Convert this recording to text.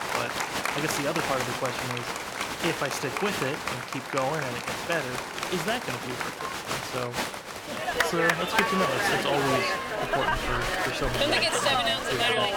But I guess the other part of the question is, if I stick with it and keep going, and it gets better, is that going to be worth it? And so, yeah, that's uh, that's good to know. That's it's always important for for so many other things in life too. I bet.